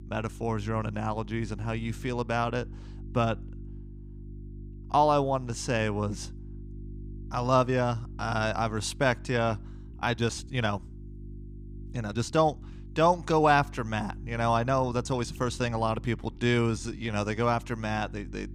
metaphors, your own analogies and how you feel about it, but all I wanted to say was I love you. I I respect you. I just, you know, you know, just don't don't go after matt you know i know that's always the first thing a lot of people do is that, you know they go after matt they, they,